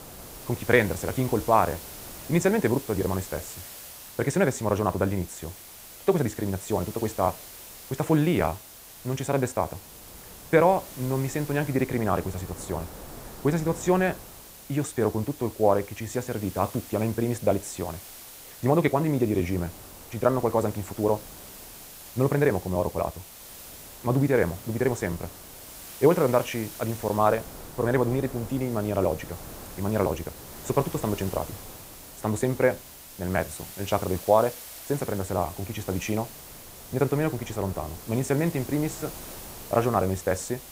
con chi prendersela, chi incolpare? Inizialmente è brutto dire ma noi stessi, perché se noi avessimo ragionato dall'inizio Tutta questa discriminazione, tutta questa, questa follia non ci sarebbe stata. Però non mi sento neanche di recriminare questa situazione. Questa situazione io spero con tutto il cuore che ci sia servita a tutti, a me in primis, da lezione. Di modo che quando i media di regime ci tranno qualcosa anche in futuro, non lo prenderemo come oro colato, ma dubiteremo, dubiteremo sempre e oltre ad andarci ad informare proveremo ad unire i puntini in maniera logica, in maniera logica, soprattutto stando centrati, stando sempre nel mezzo, nel chakra del cuore, senza prendersela con chi ci sta vicino né tantomeno con chi ci sta lontano, ma inizialmente in primis ragionare noi stessi,